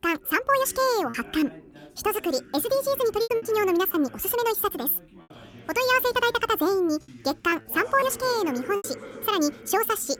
刊三方よし経営を発刊。人づくり、SDGs に取り組む企業の皆さんにおすすめの一冊です。お問い合わせいただいた方全員に、月刊三方よし経営の見本誌、さらに、小冊子